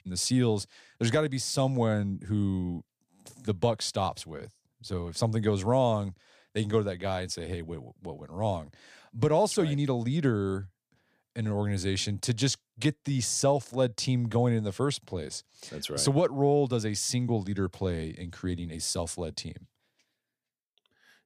And the SEALs, there's got to be someone who the buck stops with. So if something goes wrong, they can go to that guy and say, Hey, wait, what went wrong? But also right. you need a leader in an organization to just get the self-led team going in the first place. That's right. So what role does a single leader play in creating a self-led team?